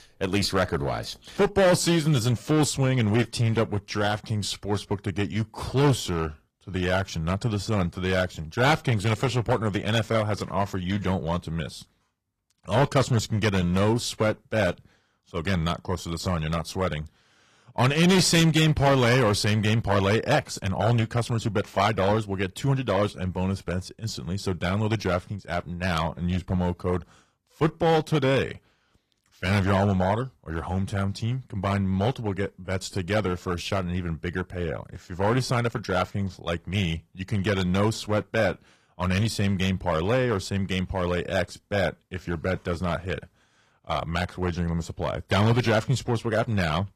at least record-wise. Football season is in full swing, and we've teamed up with DraftKings Sportsbook to get you closer. To the action, not to the sun, to the action. DraftKings, an official partner of the NFL, has an offer you don't want to miss. All customers can get a no sweat bet. So, again, not close to the sun, you're not sweating. On any same game parlay or same game parlay X. And all new customers who bet $5 will get $200 and bonus bets instantly. So, download the DraftKings app now and use promo code FOOTBALLTODAY. Fan of your alma mater or your hometown team? Combine multiple get bets together for a shot at an even bigger payout. If you've already signed up for DraftKings, like me, you can get a no sweat bet on any same game parlay or same game parlay X bet if your bet does not hit. Uh, max wagering limit supply. Download the DraftKings Sportsbook app now.